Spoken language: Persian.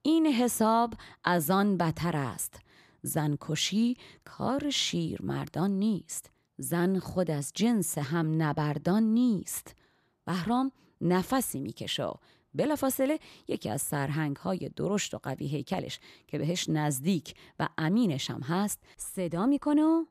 این حساب از آن بتر است زن کشی، کار شیر مردان نیست زن خود از جنس هم نبردان نیست بهرام نفسی میکشه و بلافاصله یکی از سرهنگ های درشت و قوی هیکلش که بهش نزدیک و امینش هم هست صدا میکنه و